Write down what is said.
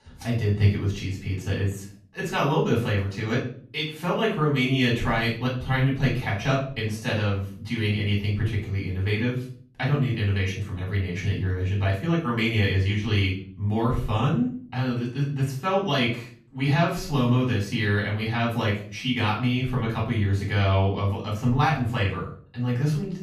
I did think it was cheese pizza. It's it's got a little bit of flavor to it. It felt like Romania trying trying to play catch up instead of doing anything particularly innovative i don't need innovation from every nation at eurovision but i feel like romania is usually more fun i don't know th- th- this felt like we have slow mo this year and we have like she got me from a couple years ago of, of some latin flavor and like this one